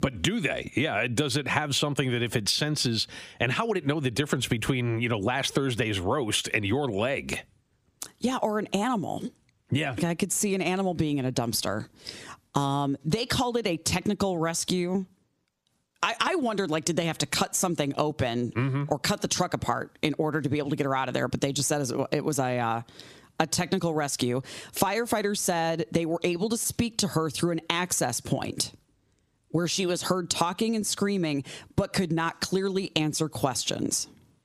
But do they? Yeah. Does it have something that if it senses, and how would it know the difference between, you know, last Thursday's roast and your leg? Yeah, or an animal. Yeah. I could see an animal being in a dumpster. Um, they called it a technical rescue. I-, I wondered, like, did they have to cut something open mm-hmm. or cut the truck apart in order to be able to get her out of there? But they just said it was a uh, a technical rescue. Firefighters said they were able to speak to her through an access point, where she was heard talking and screaming, but could not clearly answer questions.